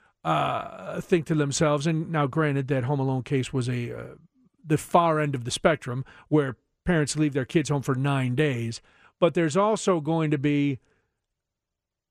think to themselves. And now, granted, that Home Alone case was a uh, the far end of the spectrum where parents leave their kids home for nine days but there's also going to be